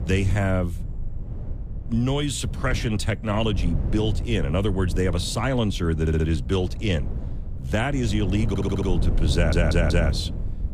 they have noise suppression technology built in. In other words, they have a silencer that is built in. That is illegal to possess